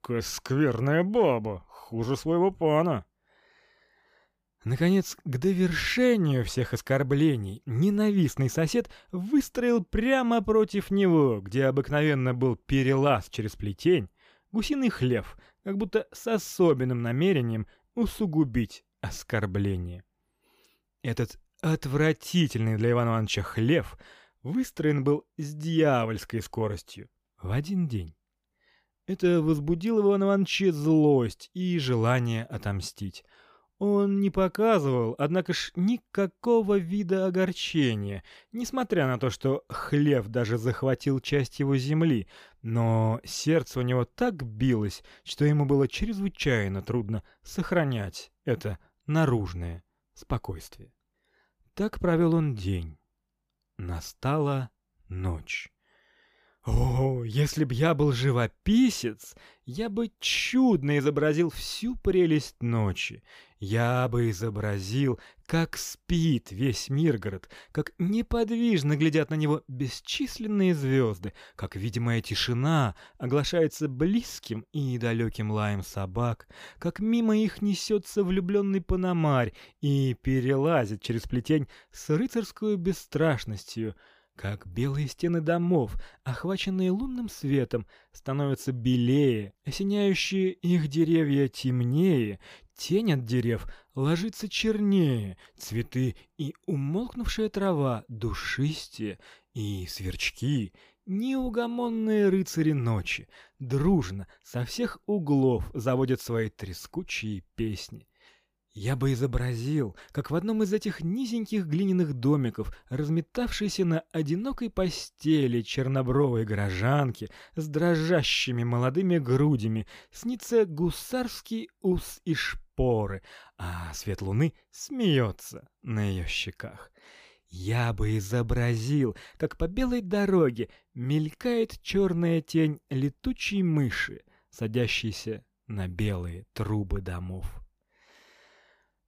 скверная баба! Хуже своего пана!» Наконец, к довершению всех оскорблений, ненавистный сосед выстроил прямо против него, где обыкновенно был перелаз через плетень, гусиный хлев, как будто с особенным намерением усугубить оскорбление. Этот отвратительный для Ивана Ивановича хлев выстроен был с дьявольской скоростью в один день. Это возбудило его наванчит злость и желание отомстить. Он не показывал, однако ж, никакого вида огорчения, несмотря на то, что хлеб даже захватил часть его земли, но сердце у него так билось, что ему было чрезвычайно трудно сохранять это наружное спокойствие. Так провел он день. Настала ночь. О, если б я был живописец, я бы чудно изобразил всю прелесть ночи. Я бы изобразил, как спит весь мир город, как неподвижно глядят на него бесчисленные звезды, как видимая тишина оглашается близким и недалеким лаем собак, как мимо их несется влюбленный паномарь и перелазит через плетень с рыцарской бесстрашностью как белые стены домов, охваченные лунным светом, становятся белее, осеняющие их деревья темнее, тень от дерев ложится чернее, цветы и умолкнувшая трава душистее, и сверчки, неугомонные рыцари ночи, дружно со всех углов заводят свои трескучие песни. Я бы изобразил, как в одном из этих низеньких глиняных домиков, разметавшейся на одинокой постели чернобровой горожанки с дрожащими молодыми грудями, снится гусарский ус и шпоры, а свет луны смеется на ее щеках. Я бы изобразил, как по белой дороге мелькает черная тень летучей мыши, садящейся на белые трубы домов.